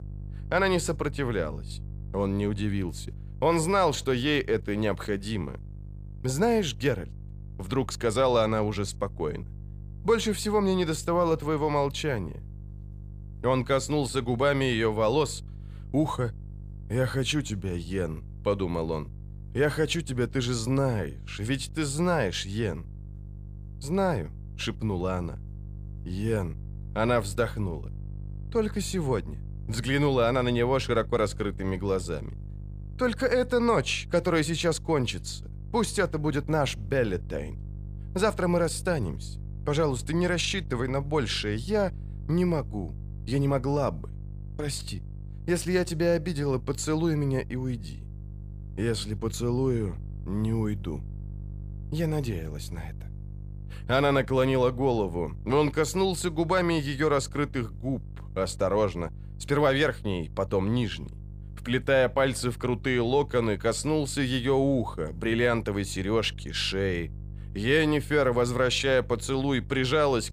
Она не сопротивлялась. Он не удивился. Он знал, что ей это необходимо. «Знаешь, Геральт», — вдруг сказала она уже спокойно, — «больше всего мне не доставало твоего молчания». Он коснулся губами ее волос, ухо. «Я хочу тебя, Йен», — подумал он. «Я хочу тебя, ты же знаешь, ведь ты знаешь, Йен». «Знаю», — шепнула она. «Йен!» — она вздохнула. «Только сегодня!» — взглянула она на него широко раскрытыми глазами. «Только эта ночь, которая сейчас кончится. Пусть это будет наш Беллетайн. Завтра мы расстанемся. Пожалуйста, не рассчитывай на большее. Я не могу. Я не могла бы. Прости. Если я тебя обидела, поцелуй меня и уйди. Если поцелую, не уйду. Я надеялась на это». Она наклонила голову. Он коснулся губами ее раскрытых губ осторожно, сперва верхней, потом нижней. Вплетая пальцы в крутые локоны, коснулся ее уха, бриллиантовой сережки, шеи. Геннифер, возвращая поцелуй,